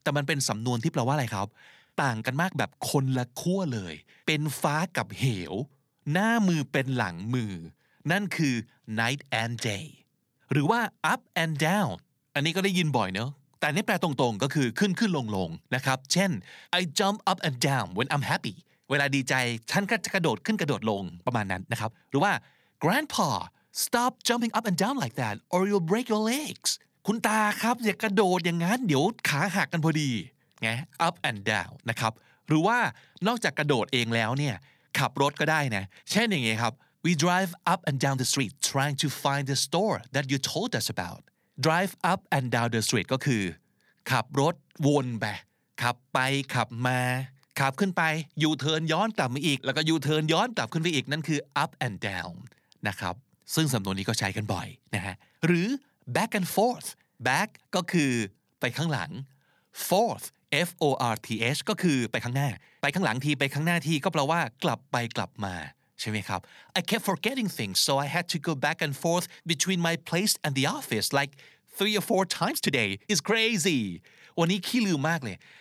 ะแต่มันเป็นสำนวนที่แปลว่าอะไรครับต่างกันมากแบบคนละขั้วเลยเป็นฟ้ากับเหวหน้ามือเป็นหลังมือนั่นคือ night and day หรือว่า up and down อันนี้ก็ได้ยินบ่อยเนาะแต่ในแปลตรงๆก็คือขึ้นขึ้นลงลงนะครับเช่น I jump up and down when I'm happy เวลาดีใจฉันก็จะกระโดดขึ้นกระโดดลงประมาณนั้นนะครับหรือว่า grandpa stop jumping up and down like that or you'll break your legs คุณตาครับอย่ากระโดดอย่างงั้นเดี๋ยวขาหักกันพอดีไง up and down นะครับหรือว่านอกจากกระโดดเองแล้วเนี่ยขับรถก็ได้นะเช่นอย่นี้ครับ we drive up and down the street trying to find the store that you told us about drive up and down the street ก็คือขับรถวนไปขับไปขับมาขับขึ้นไปยูเทิร์นย้อนกลับมาอีกแล้วก็ยูเทิร์นย้อนกลับขึ้นไปอีกนั่นคือ up and down นะครับซึ่งสำนวนนี้ก็ใช้กันบ่อยนะฮะหรือ back and forth back ก็คือไปข้างหลัง Fourth, forth f o r t h ก็คือไปข้างหน้าไปข้างหลังที่ไปข้างหน้าที่ก็แปลว่ากลับไปกลับมาใช่ไหมครับ I kept forgetting things so I had to go back and forth between my place and the office like three or four times today is crazy วันนี้ขี้ลืมมากเลย